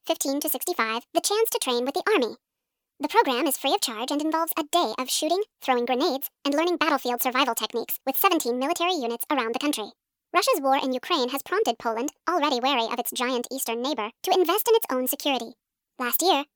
15 to 65 the chance to train with the army. The program is free of charge and involves a day of shooting, throwing grenades. And learning battlefield survival techniques with 17 military units around the country. Russia's war in Ukraine has prompted Poland, already wary of its giant eastern neighbor, to invest in its own security. Last year,